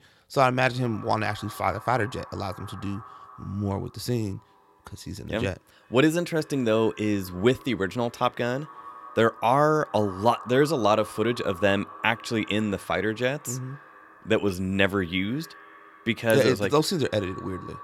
So I imagine him wanting to actually fly the fighter jet allows him to do more with the scene because he's in the yeah. jet. What is interesting though is with the original Top Gun, there are a lot. There's a lot of footage of them actually in the fighter jets mm-hmm. that was never used because yeah, it was it, like those scenes are edited weirdly.